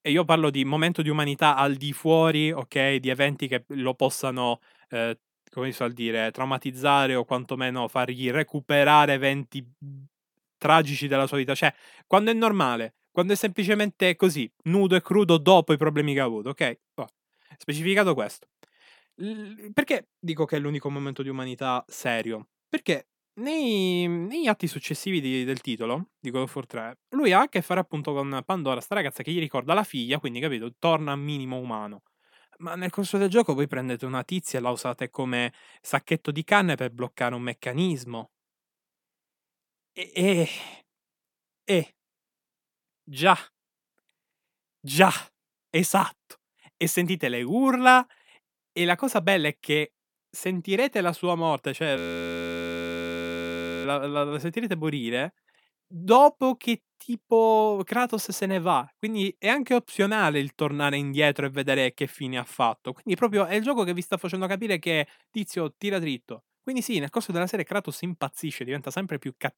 E io parlo di momento di umanità al di fuori, ok? Di eventi che lo possano eh, come si fa dire traumatizzare o quantomeno fargli recuperare eventi tragici della sua vita. Cioè, quando è normale, quando è semplicemente così: nudo e crudo dopo i problemi che ha avuto, ok? Specificato questo. Perché dico che è l'unico momento di umanità serio? Perché. Nei negli atti successivi di, del titolo, di Call of 3, lui ha a che fare appunto con Pandora, sta ragazza che gli ricorda la figlia, quindi capito, torna al minimo umano. Ma nel corso del gioco voi prendete una tizia e la usate come sacchetto di canne per bloccare un meccanismo. E. e. e già! Già! Esatto! E sentite le urla. E la cosa bella è che. Sentirete la sua morte, cioè la, la, la sentirete morire. Dopo che tipo Kratos se ne va. Quindi è anche opzionale il tornare indietro e vedere che fine ha fatto. Quindi, proprio è il gioco che vi sta facendo capire che tizio tira dritto. Quindi, sì, nel corso della serie Kratos impazzisce, diventa sempre più